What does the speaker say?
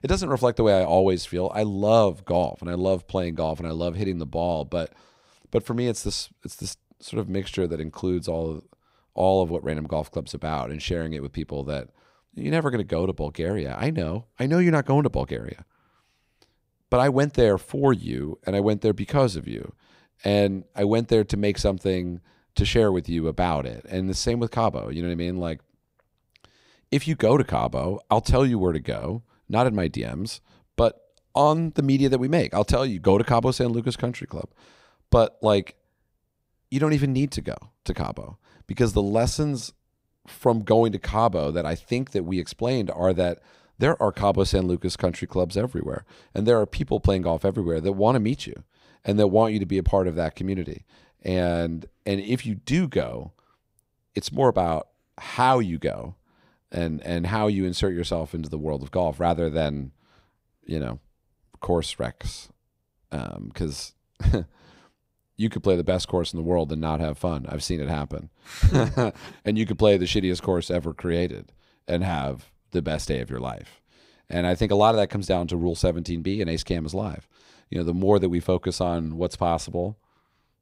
It doesn't reflect the way I always feel. I love golf and I love playing golf and I love hitting the ball. But but for me, it's this it's this sort of mixture that includes all of, all of what random golf clubs about and sharing it with people that you're never going to go to Bulgaria. I know. I know you're not going to Bulgaria. But I went there for you, and I went there because of you and i went there to make something to share with you about it and the same with cabo you know what i mean like if you go to cabo i'll tell you where to go not in my dms but on the media that we make i'll tell you go to cabo san lucas country club but like you don't even need to go to cabo because the lessons from going to cabo that i think that we explained are that there are cabo san lucas country clubs everywhere and there are people playing golf everywhere that want to meet you and they want you to be a part of that community, and, and if you do go, it's more about how you go, and, and how you insert yourself into the world of golf rather than, you know, course wrecks, because um, you could play the best course in the world and not have fun. I've seen it happen, and you could play the shittiest course ever created and have the best day of your life. And I think a lot of that comes down to Rule Seventeen B and Ace Cam is live you know the more that we focus on what's possible